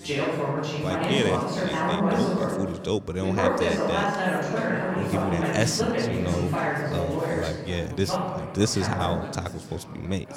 the like yeah they they they dope. They food is dope, but they don't have that that. Don't give you that essence, you know, of like, yeah, this, like, this is how a taco's supposed to be made.